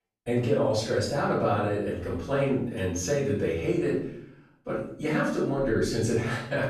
and get all stressed out about it and complain and say that they hate it but you have to wonder since it